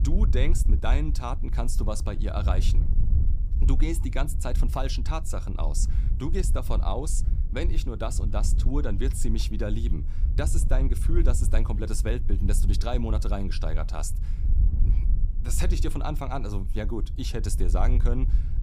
Du denkst, mit deinen Taten kannst du was bei ihr erreichen. Du gehst die ganze Zeit von falschen Tatsachen aus. Du gehst davon aus, wenn ich nur das und das tue, dann wird sie mich wieder lieben. Das ist dein Gefühl, das ist dein komplettes Weltbild, in das du dich drei Monate reingesteigert hast. Das hätte ich dir von Anfang an, also ja gut, ich hätte es dir sagen können,